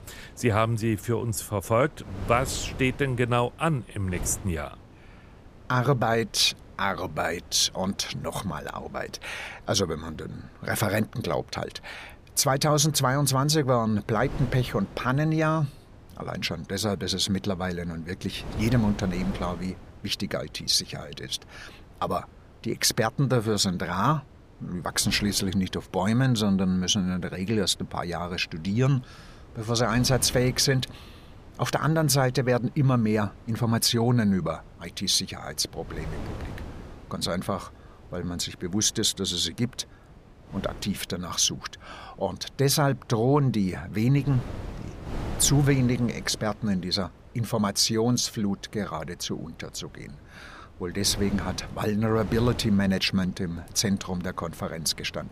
Sie haben sie für uns verfolgt. Was steht denn genau an im nächsten Jahr? Arbeit, Arbeit und nochmal Arbeit. Also, wenn man den Referenten glaubt, halt. 2022 waren Pleitenpech und Pannenjahr. Allein schon besser, ist es mittlerweile nun wirklich jedem Unternehmen klar, wie wichtig IT-Sicherheit ist. Aber die Experten dafür sind rar. Die wachsen schließlich nicht auf Bäumen, sondern müssen in der Regel erst ein paar Jahre studieren, bevor sie einsatzfähig sind. Auf der anderen Seite werden immer mehr Informationen über IT-Sicherheitsprobleme publik. Ganz einfach, weil man sich bewusst ist, dass es sie gibt und aktiv danach sucht. Und deshalb drohen die wenigen, die zu wenigen Experten in dieser Informationsflut geradezu unterzugehen. Wohl deswegen hat Vulnerability Management im Zentrum der Konferenz